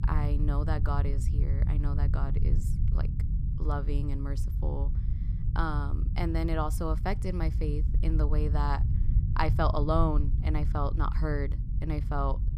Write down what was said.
I know that God is here. I know that God is like loving and merciful. Um, and then it also affected my faith in the way that i felt alone and i felt not heard and i felt